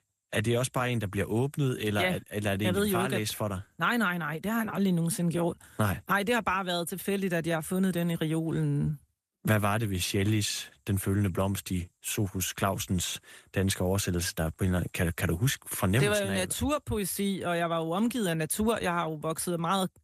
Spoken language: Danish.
Er det også bare en, der bliver åbnet, eller, ja. er, eller er det jeg en, de for dig? Nej, nej, nej, det har han aldrig nogensinde gjort. Nej. nej, det har bare været tilfældigt, at jeg har fundet den i reolen. Hvad var det ved Sjællis, den følgende blomst i Sofus Clausens danske oversættelse? Kan du huske fornemmelsen af det? Det var af? naturpoesi, og jeg var jo omgivet af natur. Jeg har jo vokset meget,